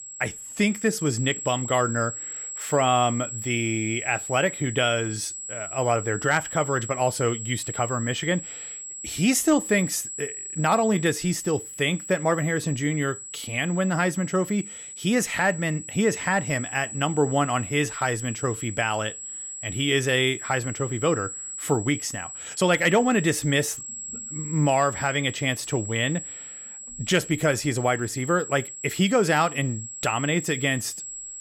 I think this was Nick Bumgardner from the Athletic, who does uh, a lot of their draft coverage, but also used to cover Michigan. He still thinks. Not only does he still think that Marvin Harrison Jr. can win the Heisman Trophy, he has had been, he has had him at number one on his Heisman Trophy ballot. And he is a Heisman Trophy voter for weeks now, so like I don't want to dismiss Marv having a chance to win just because he's a wide receiver. Like if he goes out and dominates against uh,